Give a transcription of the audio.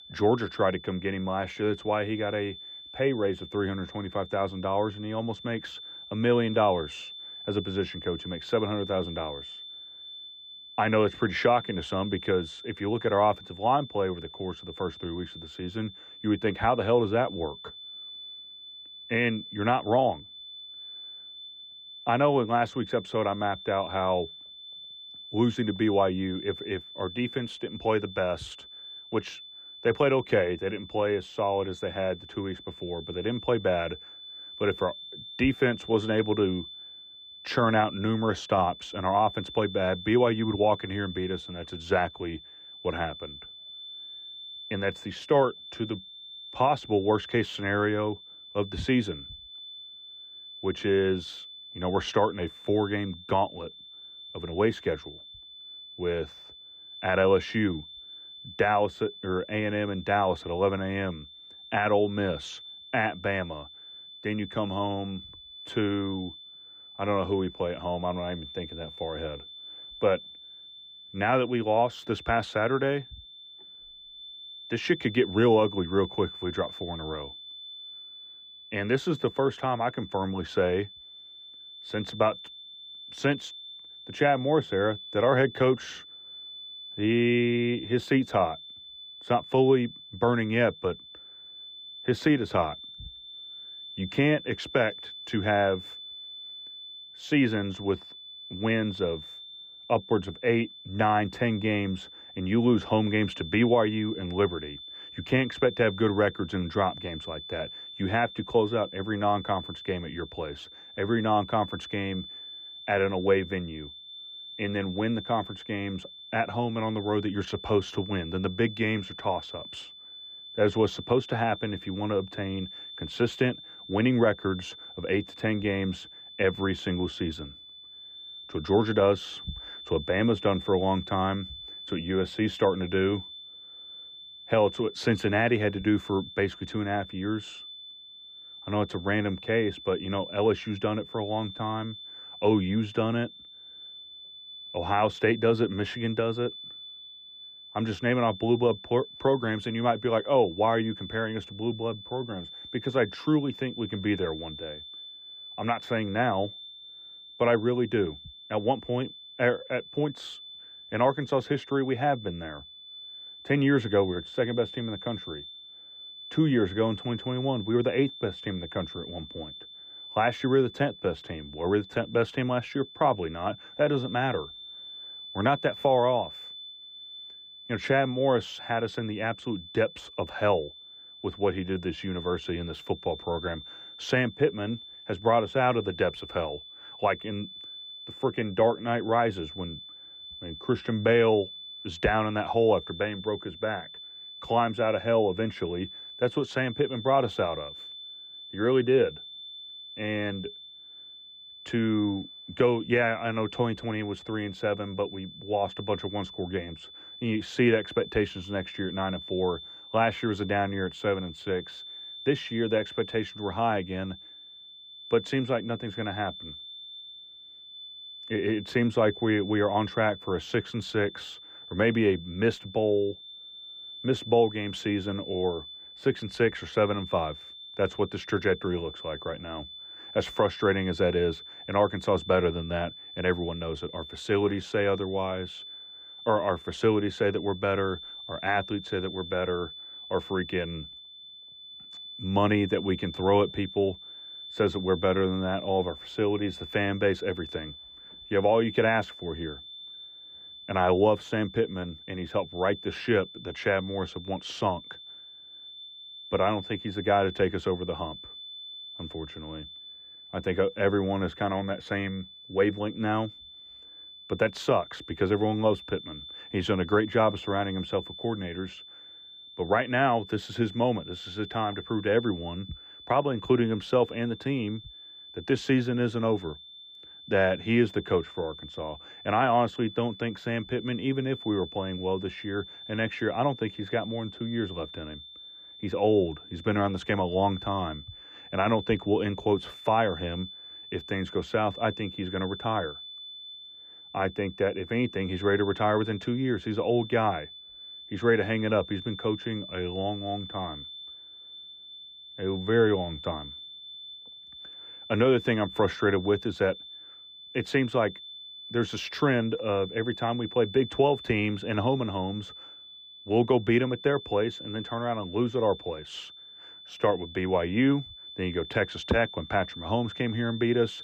Georgia tried to come get him last year. That's why he got a pay raise of three hundred twenty-five thousand dollars, and he almost makes a million dollars as a position coach. He makes seven hundred thousand dollars. I know it's pretty shocking to some because if you look at our offensive line play over the course of the first three weeks of the season, you would think, "How the hell does that work?" And you're not wrong. I know in last week's episode, I mapped out how. Losing to BYU if if our defense didn't play the best, which they played okay, they didn't play as solid as they had the two weeks before, but they didn't play bad. But if our defense wasn't able to churn out numerous stops and our offense played bad, BYU would walk in here and beat us, and that's exactly what happened. And that's the start to the possible worst case scenario of the season, which is, you know, we're starting a four game gauntlet of an away schedule with at lsu, dallas, or a&m in dallas at 11 a.m., at ole miss, at bama. then you come home to, i don't know who we play at home. i'm not even thinking that far ahead. but now that we lost this past saturday, this shit could get real ugly real quick if we drop four in a row. and this is the first time i can firmly say since about, since, the Chad Morris era. That our head coach, he his seat's hot. It's not fully burning yet, but his seat is hot. You can't expect to have seasons with wins of upwards of eight, nine, ten games, and you lose home games to BYU and Liberty. You can't expect to have good records and drop games like that. You have to close out every non-conference game at your place. Every non-conference game at an away venue and then win the conference games at home and on the road that you're supposed to win. Then the big games are toss-ups. That is what's supposed to happen if you want to obtain consistent winning records of eight to ten games every single season. It's what Georgia does. It's what Bama's done for a long time. It's what USC's starting to do. Hell it's what Cincinnati had to do for basically two and a half years. I know it's a random case, but you know LSU's done it for a long time ou's done it ohio state does it michigan does it i'm just naming off blue blood pro- programs and you might be like oh why are you comparing us to blue blood programs because i truly think we can be there one day i'm not saying now but i really do at one point er, at points in arkansas history we have been there 10 years ago we were the second best team in the country 2 years ago in 2021 we were the 8th best team in the country at one point Last year, we were the 10th best team. Were we the 10th best team last year? Probably not. That doesn't matter. We're not that far off. You know, Chad Morris had us in the absolute depths of hell with what he did this university and this football program. Sam Pittman has brought us out of the depths of hell, like in the frickin' Dark Knight Rises when, when Christian Bale is down in that hole after Bane broke his back, climbs out of hell eventually. That's what Sam Pittman brought us out of. He really did and to go, yeah, i know 2020 was three and seven, but we lost a bunch of one-score games. And you see the expectations next year at nine and four. last year was a down year at seven and six. this year, the expectations were high again, but it seems like nothing's going to happen. It, it seems like we, we are on track for a six and six or maybe a missed bowl, missed bowl game season, or six and six or seven and five. that's what this trajectory looks like right now. As frustrating as that is, and Arkansas is better than that, and everyone knows it. Our facilities say otherwise, or our facilities say that we're better, our athletes say that we're better, our freaking money that we can throw at people says that we're better than that. All of our facilities, the fan base, everything. You have all you could ask for here. And I love Sam Pittman, and he's helped right the ship that Chad Morris had once sunk, but I don't think he's the guy to take us over the hump, unfortunately. I think everyone is kind of on that same wavelength now, but that sucks because everyone loves Pittman. He's done a great job of surrounding himself with coordinators, but right now, this is his moment. This is his time to prove to everyone, probably including himself and the team, that this season isn't over, that he is the coach for Arkansas. And I honestly don't think Sam Pittman, even if we were playing well this year and next year, I don't think he's got more than two years left in him. He's old. He's been around this game a long time. And I don't think we'll, in quotes, fire him if things go south. I think he's going to retire. I think that, if anything, he's ready to retire within two years. He's an old guy. He's ready to hang it up. He's been coaching a long, long time. A very long time. Another thing I'm frustrated with is that it seems like there's this trend of every time we play Big 12 teams in home and homes. We'll go beat them at their place and then turn around and lose at our place. Start with BYU. Then you go Texas Tech when Patrick Mahomes came here and beat us.